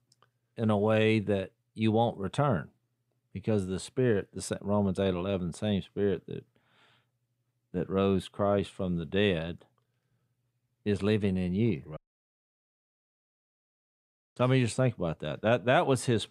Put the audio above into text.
in a way that you won't return, because of the spirit—the Romans eight eleven, same spirit that, that rose Christ from the dead is living in you. Right, I mean, just think about that. That—that that was His